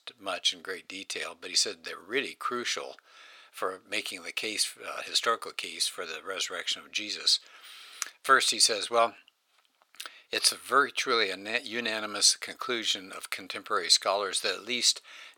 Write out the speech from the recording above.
much in great detail, but he said they're really crucial for making the case, uh, historical case, for the resurrection of Jesus first he says well it's a very truly a net unanimous conclusion of contemporary scholars that at least